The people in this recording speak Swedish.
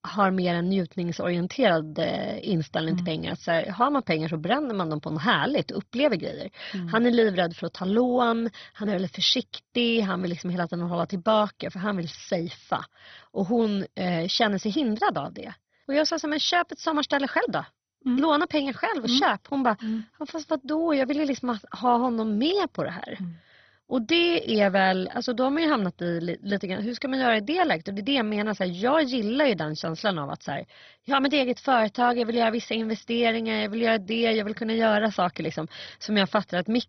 har mer en njutningsorienterad äh, inställning mm. till pengar. Så här, har man pengar så bränner man dem på något härligt och upplever grejer. Mm. Han är livrädd för att ta lån. Han är väldigt försiktig. Han vill liksom hela tiden hålla tillbaka för han vill safea. Och hon äh, känner sig hindrad av det. Och jag sa, så här, men köp ett sommarställe själv då. Mm. Låna pengar själv och mm. köp. Hon bara, mm. ja, fast då? Jag vill ju liksom ha honom med på det här. Mm. Och det är väl, alltså då har man ju hamnat i li, lite grann, hur ska man göra i det Och Det är det jag menar, så här, jag gillar ju den känslan av att så här, jag har mitt eget företag, jag vill göra vissa investeringar, jag vill göra det, jag vill kunna göra saker liksom, som jag fattar att